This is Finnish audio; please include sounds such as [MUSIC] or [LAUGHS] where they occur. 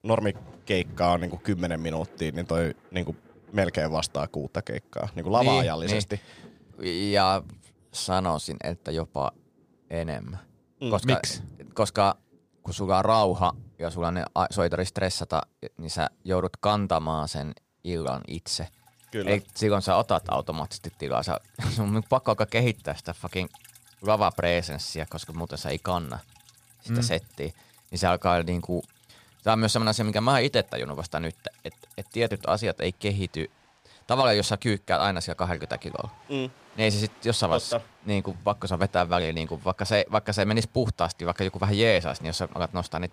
normikeikka on niin kuin 10 minuuttia, niin toi niin kuin melkein vastaa kuutta keikkaa, niin kuin lava-ajallisesti. Ei, ei. Ja sanoisin, että jopa enemmän. Mm, koska, miksi? Koska kun sulla on rauha, ja sulla ne soitori su stressata, niin sä joudut kantamaan sen, illan itse. Kyllä. Eli silloin sä otat automaattisesti tilaa. sun mm. [LAUGHS] on pakko alkaa kehittää sitä fucking lava presenssia koska muuten sä ei kanna sitä setti, mm. settiä. Niin se alkaa niin kuin, tämä on myös sellainen asia, mikä mä itse tajunnut vasta nyt, että, et tietyt asiat ei kehity tavalla, jos sä kyykkäät aina siellä 20 kiloa. Mm. Niin ei se sitten jossain niin kuin, pakko saa vetää väliin, niin kuin, vaikka, se, vaikka se menisi puhtaasti, vaikka joku vähän jeesaisi, niin jos sä alat nostaa